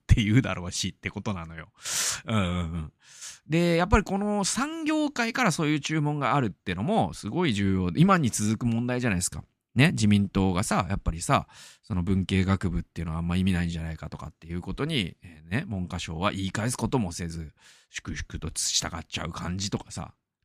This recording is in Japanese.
て言うだろうしってことなのよ。うん、う,んうん。で、やっぱりこの産業界からそういう注文があるってのもすごい重要で、今に続く問題じゃないですか。ね、自民党がさ、やっぱりさ、その文系学部っていうのはあんま意味ないんじゃないかとかっていうことに、えー、ね、文科省は言い返すこともせず、祝福としがっちゃう感じとかさ。